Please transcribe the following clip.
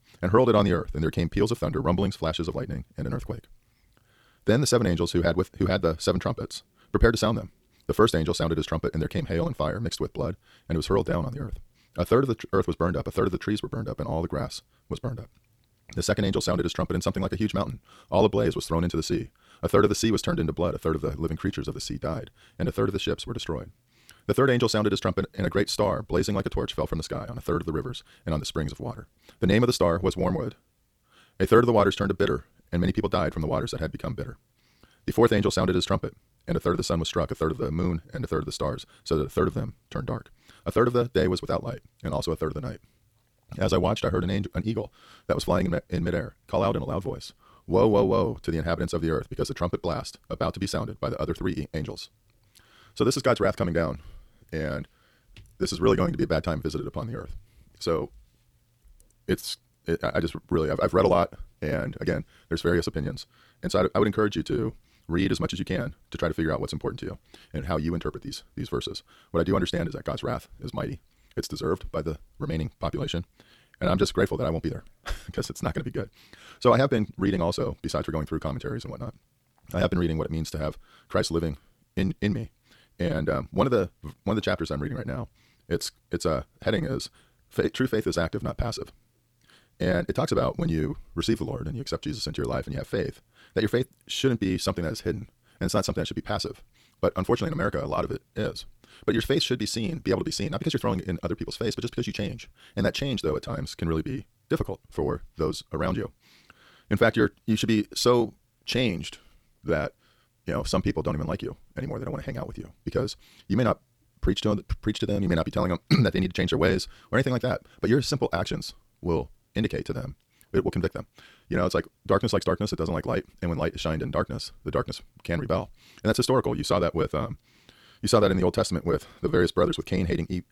and hurled it on the earth. And there came peals of thunder, rumblings, flashes of lightning, and an earthquake then the seven angels who had with, who had the seven trumpets prepared to sound them the first angel sounded his trumpet and there came hail and fire mixed with blood and it was hurled down on the earth a third of the earth was burned up a third of the trees were burned up and all the grass was burned up the second angel sounded his trumpet and something like a huge mountain all ablaze was thrown into the sea a third of the sea was turned into blood, a third of the living creatures of the sea died, and a third of the ships were destroyed. The third angel sounded his trumpet, and a great star, blazing like a torch, fell from the sky on a third of the rivers and on the springs of water. The name of the star was Wormwood. A third of the waters turned to bitter, and many people died from the waters that had become bitter. The fourth angel sounded his trumpet. And a third of the sun was struck, a third of the moon, and a third of the stars, so that a third of them turned dark. A third of the day was without light, and also a third of the night. As I watched, I heard an, angel, an eagle that was flying in midair call out in a loud voice Woe, woe, woe to the inhabitants of the earth, because the trumpet blast about to be sounded by the other three e- angels. So this is God's wrath coming down and this is really going to be a bad time visited upon the earth so it's it, i just really I've, I've read a lot and again there's various opinions and so I, d- I would encourage you to read as much as you can to try to figure out what's important to you and how you interpret these these verses what i do understand is that god's wrath is mighty it's deserved by the remaining population, and I'm just grateful that I won't be there, because it's not going to be good. So I have been reading also, besides for going through commentaries and whatnot. I have been reading what it means to have Christ living in, in me, and um, one of the one of the chapters I'm reading right now, its its a uh, heading is Fa- true faith is active not passive. And it talks about when you receive the Lord and you accept Jesus into your life and you have faith, that your faith shouldn't be something that is hidden. And it's not something that should be passive. But unfortunately, in America, a lot of it is. But your faith should be seen, be able to be seen, not because you're throwing it in other people's face, but just because you change. And that change, though, at times can really be difficult for those around you. In fact, you're you should be so changed that you know some people don't even like you anymore. They don't want to hang out with you because you may not preach to them, preach to them. You may not be telling them that they need to change their ways or anything like that. But your simple actions will indicate to them. It will convict them. You know, it's like darkness likes darkness. It doesn't like light. And when light is shined in darkness, the darkness. Can rebel, and that's historical. You saw that with, um, you saw that in the Old Testament with the various brothers, with Cain hating e,